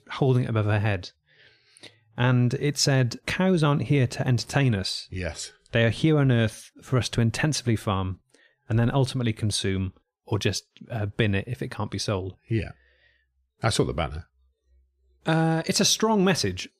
holding it above her head and it said cows aren't here to entertain us. yes. they are here on earth for us to intensively farm and then ultimately consume or just bin it if it can't be sold yeah i saw the banner uh it's a strong message